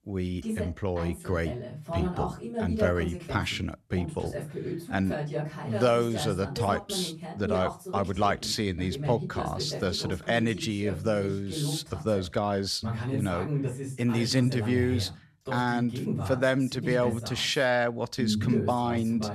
we employ great people and very passionate people and those are the types that I, I would like to see in these podcasts, the sort of energy of those, of those guys, you know, in these interviews and for them to be able to share what is combined,